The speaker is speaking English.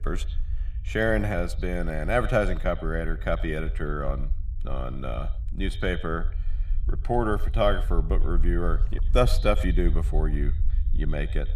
Sharon has been an advertising copywriter, copy editor on on uh newspaper, reporter, photographer, book reviewer. The stuff you do before you you make it